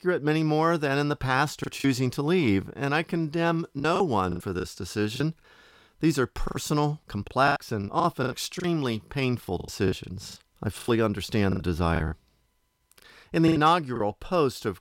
many more than in the past are choosing to leave, and I condemn no one for this decision. These are personal, complex, and often extremely painful decisions. I fully understand the desire. In the inaugural post of